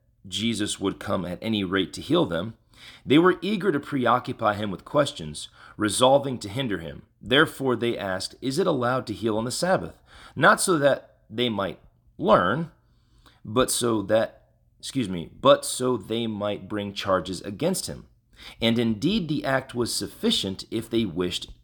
Jesus would come at any rate to heal them, they were eager to preoccupy him with questions, resolving to hinder him. Therefore, they asked, Is it allowed to heal on the Sabbath? not so that they might learn, but so that excuse me but so they might bring charges against him and indeed the act was sufficient if they wished